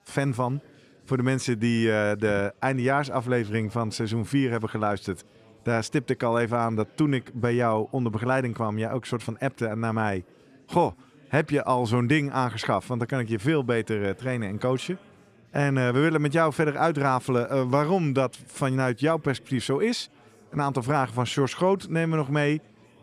fan van. Voor de mensen die uh, de eindejaarsaflevering van seizoen 4 hebben geluisterd. Daar stipte ik al even aan dat toen ik bij jou onder begeleiding kwam, jij ook een soort van appte naar mij. Goh, heb je al zo'n ding aangeschaft? Want dan kan ik je veel beter uh, trainen en coachen. En uh, we willen met jou verder uitrafelen uh, waarom dat vanuit jouw perspectief zo is. Een aantal vragen van Sjors Groot nemen we nog mee.